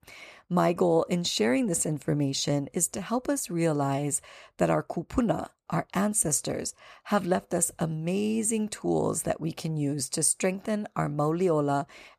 My goal in sharing this information is to help us realize that our kupuna our ancestors have left us amazing tools that we can use to strengthen our moliola